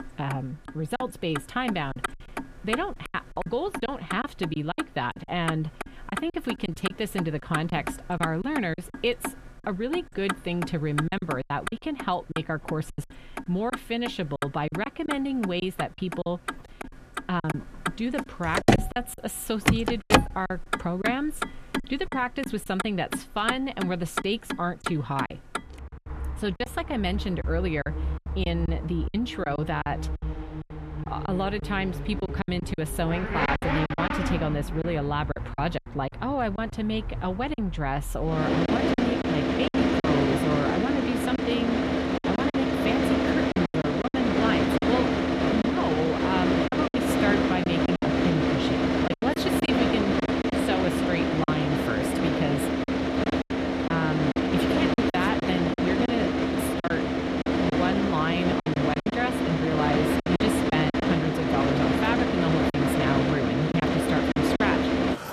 Um results-based, time-bound they don't have goals don't have to be like that and i think if we can take this into the context of our learners it's a really good thing to remember that we can help make our courses more finishable by recommending ways that people um, do the practice that's associated with our programs do the practice with something that's fun and where the stakes aren't too high so just like i mentioned earlier in the intro that a lot of times, people come into a sewing class and they want to take on this really elaborate project, like, oh, I want to make a wedding dress, or I want to make like baby clothes, or I want to do something, I want to make fancy curtains or Roman blinds. Well, no. Um, how about we start by making a pincushion? Like, let's just see if we can sew a straight line first, because um, if you can't do that, then you're going to start. One line on your wedding dress and realize you just spent hundreds of dollars on fabric and the whole thing's now ruined and you have to start from scratch.